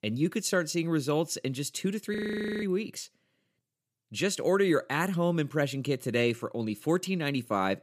and you could start seeing results in just two to three weeks. Just order your at home impression kit today for only